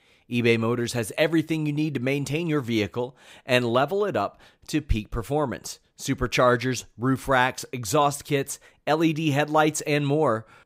eBay Motors has everything you need to maintain your vehicle and level it up to peak performance. Superchargers, roof racks, exhaust kits, LED headlights, and more.